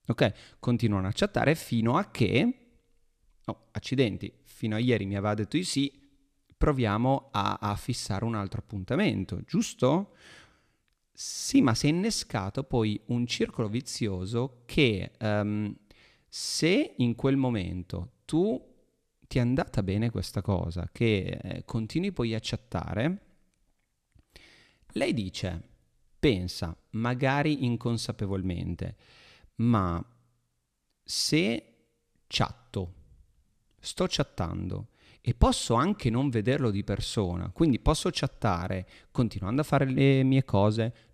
Ok, continuano a chattare fino a che. No, oh, accidenti. Fino a ieri mi aveva detto di sì. Proviamo a, a fissare un altro appuntamento, giusto? Sì, ma si è innescato poi un circolo vizioso. Che um, se in quel momento tu ti è andata bene questa cosa, che eh, continui poi a chattare. Lei dice. Pensa, magari inconsapevolmente, ma se chatto, sto chattando e posso anche non vederlo di persona, quindi posso chattare continuando a fare le mie cose,